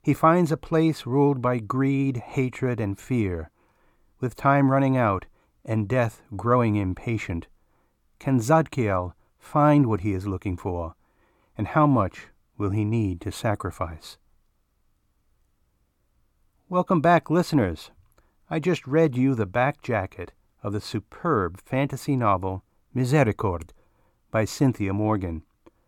he finds a place ruled by greed, hatred, and fear. With time running out and death growing impatient, can Zadkiel find what he is looking for? And how much? Will he need to sacrifice? Welcome back, listeners. I just read you the back jacket of the superb fantasy novel Misericord by Cynthia Morgan.